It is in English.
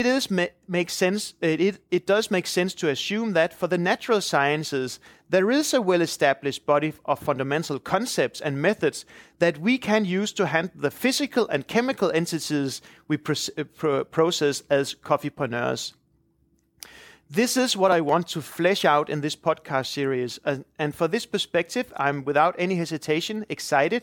is ma- makes sense, it, it does make sense to assume that for the natural sciences there is a well-established body of fundamental concepts and methods that we can use to handle the physical and chemical entities we pre- process as coffee this is what i want to flesh out in this podcast series and, and for this perspective i'm without any hesitation